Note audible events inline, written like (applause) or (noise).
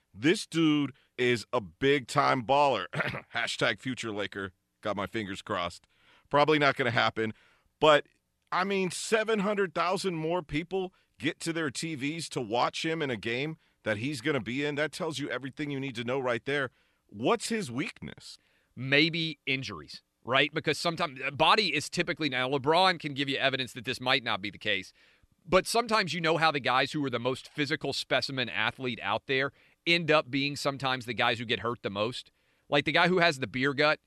This dude is a big time baller. (clears throat) Hashtag future Laker. Got my fingers crossed. Probably not going to happen. But I mean, 700,000 more people get to their TVs to watch him in a game that he's going to be in. That tells you everything you need to know right there. What's his weakness? Maybe injuries, right? Because sometimes the body is typically now LeBron can give you evidence that this might not be the case. But sometimes you know how the guys who are the most physical specimen athlete out there end up being sometimes the guys who get hurt the most like the guy who has the beer gut